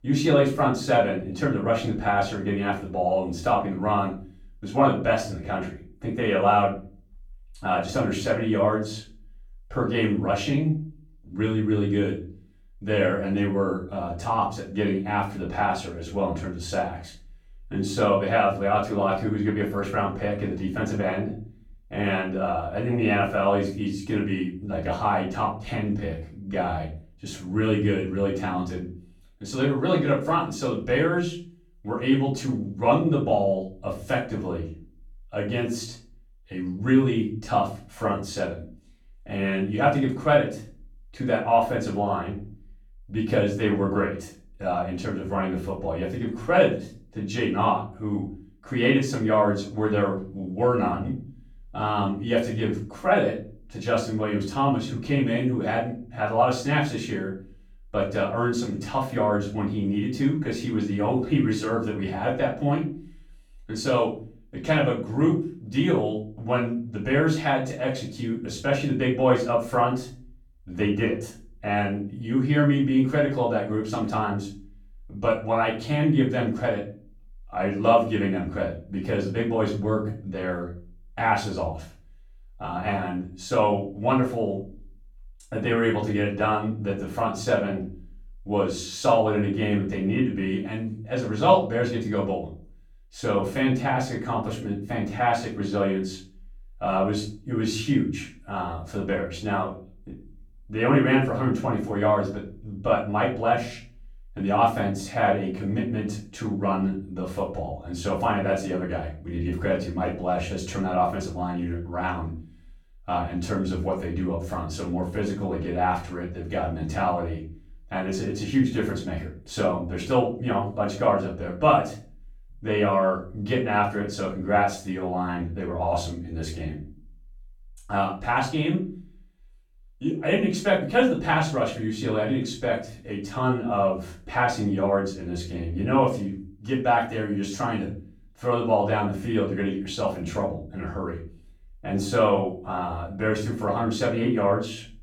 ucla's front seven in terms of rushing the passer and getting after the ball and stopping the run was one of the best in the country i think they allowed uh, just under 70 yards per game rushing really really good there and they were uh, tops at getting after the passer as well in terms of sacks and so they have Leatu Latu, who's going to be a first round pick at the defensive end. And uh, in the NFL, he's, he's going to be like a high top 10 pick guy. Just really good, really talented. And so they were really good up front. And so the Bears were able to run the ball effectively against a really tough front seven. And you have to give credit to that offensive line because they were great uh, in terms of running the football. You have to give credit to Jay Knott, who created some yards where there were none. Um, you have to give credit to Justin Williams-Thomas, who came in, who hadn't had a lot of snaps this year, but uh, earned some tough yards when he needed to because he was the only reserve that we had at that point. And so kind of a group deal when the Bears had to execute, especially the big boys up front, they did it. And you hear me being critical of that group sometimes, but when I can give them credit, I love giving them credit because the big boys work their asses off. Uh, and so wonderful that they were able to get it done, that the front seven was solid in a game that they need to be. And as a result, the Bears get to go bowling. So fantastic accomplishment, fantastic resilience. Uh it was, it was huge uh, for the Bears. Now they only ran for 124 yards, but but Mike Blesh. And the offense had a commitment to run the football. And so finally, that's the other guy we need to give credit to. Mike Blesch has turned that offensive line unit around uh, in terms of what they do up front. So more physical, they get after it. They've got mentality. And it's a, it's a huge difference maker. So there's still you know a bunch of guards up there. But they are getting after it. So congrats to the O-line. They were awesome in this game. Uh, Pass game. I didn't expect, because of the pass rush for UCLA, I didn't expect a ton of passing yards in this game. You know, if you get back there and you're just trying to throw the ball down the field, you're going to get yourself in trouble in a hurry. And so, uh, Bears threw for 178 yards,